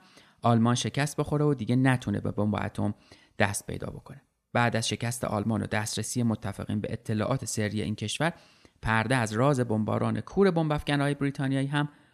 آلمان شکست بخوره و دیگه نتونه به بمب اتم دست پیدا بکنه بعد از شکست آلمان و دسترسی متفقین به اطلاعات سری این کشور پرده از راز بمباران کور بمب های بریتانیایی هم